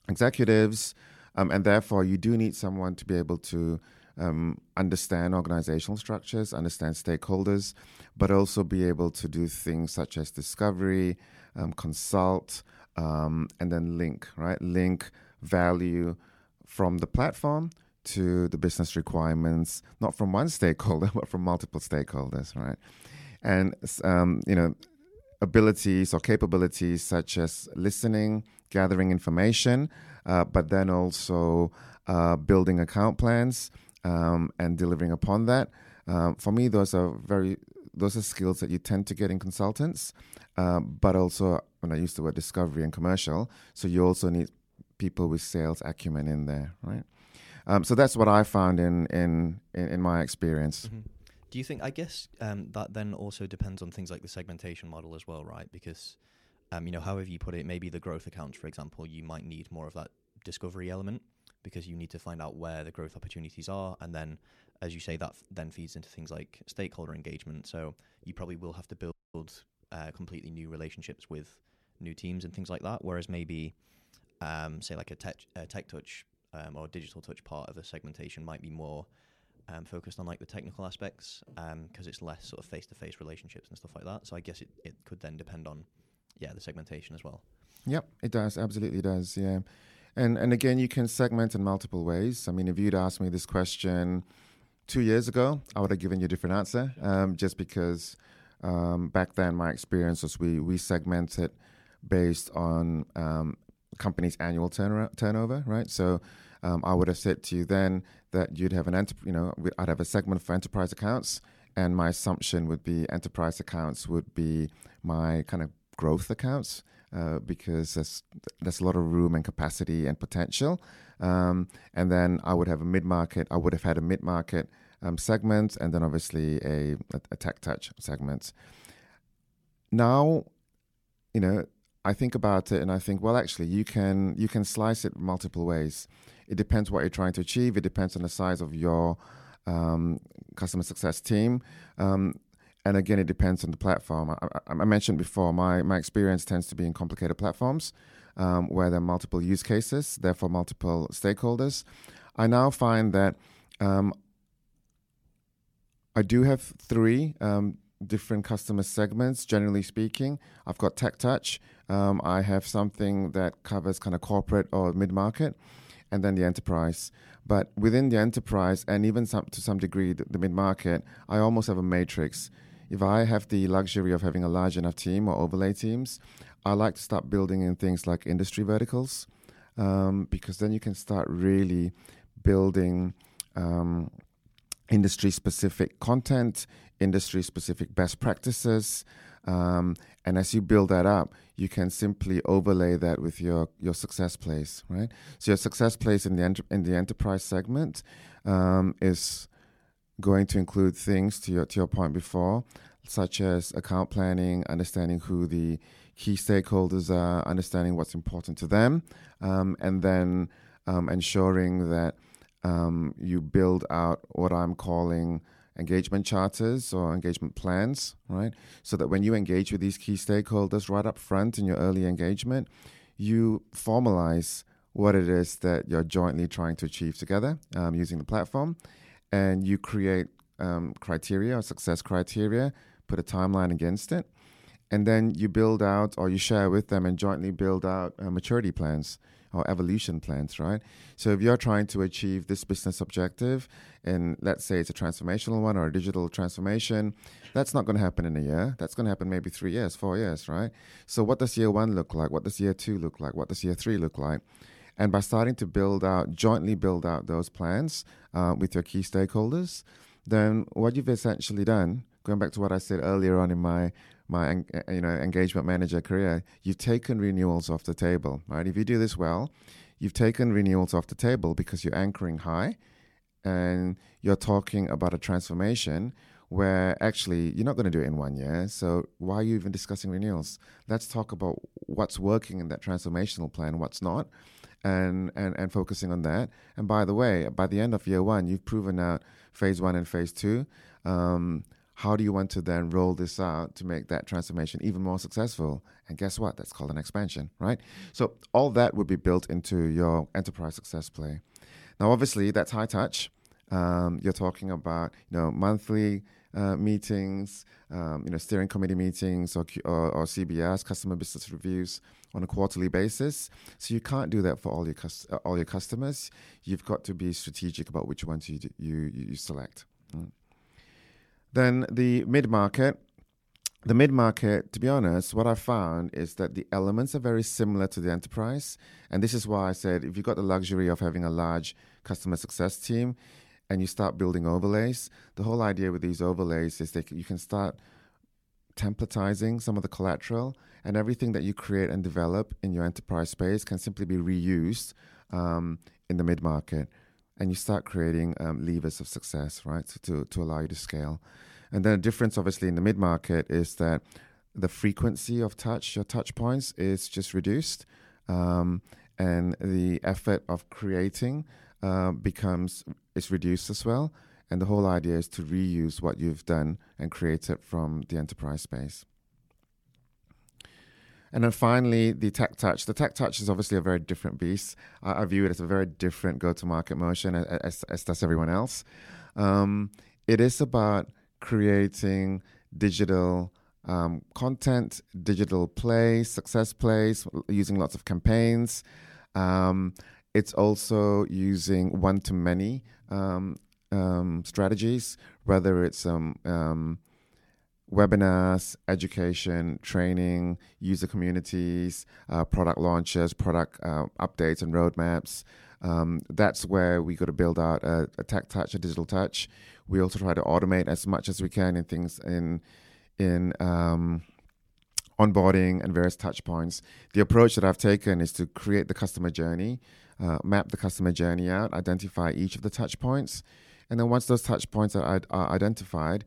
executives. Um, and therefore, you do need someone to be able to um, understand organizational structures, understand stakeholders, but also be able to do things such as discovery, um, consult, um, and then link, right? Link value from the platform to the business requirements, not from one stakeholder, but from multiple stakeholders, right? And, um, you know, Abilities or capabilities such as listening, gathering information, uh, but then also uh, building account plans um, and delivering upon that. Uh, for me, those are very those are skills that you tend to get in consultants. Uh, but also, when I use the word discovery and commercial, so you also need people with sales acumen in there, right? Um, so that's what I found in, in, in my experience. Mm-hmm. Do you think, I guess, um, that then also depends on things like the segmentation model as well, right? Because, um, you know, however you put it, maybe the growth accounts, for example, you might need more of that discovery element because you need to find out where the growth opportunities are. And then, as you say, that then feeds into things like stakeholder engagement. So you probably will have to build uh, completely new relationships with new teams and things like that. Whereas maybe, um, say, like a tech, a tech touch um, or a digital touch part of a segmentation might be more. Um, focused on like the technical aspects, because um, it's less sort of face-to-face relationships and stuff like that. So I guess it it could then depend on, yeah, the segmentation as well. Yep, it does absolutely does. Yeah, and and again, you can segment in multiple ways. I mean, if you'd asked me this question two years ago, I would have given you a different answer. Um, just because um back then my experience was we we segmented based on um company's annual turnro- turnover, right? So. Um, I would have said to you then that you'd have an enterprise, you know, I'd have a segment for enterprise accounts, and my assumption would be enterprise accounts would be my kind of growth accounts uh, because there's there's a lot of room and capacity and potential. Um, and then I would have a mid market. I would have had a mid market um, segment, and then obviously a, a tech touch segment. Now, you know. I think about it, and I think, well, actually, you can you can slice it multiple ways. It depends what you're trying to achieve. It depends on the size of your um, customer success team, um, and again, it depends on the platform. I, I mentioned before my my experience tends to be in complicated platforms um, where there are multiple use cases, therefore, multiple stakeholders. I now find that um, I do have three. Um, Different customer segments, generally speaking. I've got tech touch. Um, I have something that covers kind of corporate or mid market, and then the enterprise. But within the enterprise, and even some, to some degree, the, the mid market, I almost have a matrix. If I have the luxury of having a large enough team or overlay teams, I like to start building in things like industry verticals, um, because then you can start really building um, industry specific content industry specific best practices um, and as you build that up you can simply overlay that with your, your success place right so your success place in the enter- in the enterprise segment um, is going to include things to your to your point before such as account planning, understanding who the key stakeholders are understanding what's important to them um, and then um, ensuring that um, you build out what I'm calling, engagement charters or engagement plans right so that when you engage with these key stakeholders right up front in your early engagement you formalize what it is that you're jointly trying to achieve together um, using the platform and you create um, criteria or success criteria put a timeline against it and then you build out or you share with them and jointly build out uh, maturity plans or evolution plans right so if you're trying to achieve this business objective and let's say it's a transformational one or a digital transformation that's not going to happen in a year that's going to happen maybe three years four years right so what does year one look like what does year two look like what does year three look like and by starting to build out jointly build out those plans uh, with your key stakeholders then what you've essentially done going back to what i said earlier on in my my you know engagement manager career, you've taken renewals off the table, right? If you do this well, you've taken renewals off the table because you're anchoring high, and you're talking about a transformation where actually you're not going to do it in one year. So why are you even discussing renewals? Let's talk about what's working in that transformational plan, what's not, and and and focusing on that. And by the way, by the end of year one, you've proven out phase one and phase two. Um, how do you want to then roll this out to make that transformation even more successful? And guess what? That's called an expansion, right? So all that would be built into your enterprise success play. Now, obviously, that's high touch. Um, you're talking about, you know, monthly uh, meetings, um, you know, steering committee meetings or, Q- or or CBS customer business reviews on a quarterly basis. So you can't do that for all your cust- uh, all your customers. You've got to be strategic about which ones you you you select. Mm. Then the mid market. The mid market, to be honest, what I found is that the elements are very similar to the enterprise. And this is why I said if you've got the luxury of having a large customer success team and you start building overlays, the whole idea with these overlays is that you can start templatizing some of the collateral, and everything that you create and develop in your enterprise space can simply be reused um, in the mid market. And you start creating um, levers of success, right, so to, to allow you to scale. And then the difference, obviously, in the mid market is that the frequency of touch, your touch points, is just reduced, um, and the effort of creating uh, becomes is reduced as well. And the whole idea is to reuse what you've done and create it from the enterprise space. And then finally, the tech touch. The tech touch is obviously a very different beast. I view it as a very different go-to-market motion, as, as does everyone else. Um, it is about creating digital um, content, digital plays, success plays, using lots of campaigns. Um, it's also using one-to-many um, um, strategies, whether it's um. um webinars education training user communities uh, product launches product uh, updates and roadmaps um, that's where we got to build out a, a tech touch a digital touch we also try to automate as much as we can in things in, in um, onboarding and various touch points the approach that i've taken is to create the customer journey uh, map the customer journey out identify each of the touch points and then once those touch points are, are identified,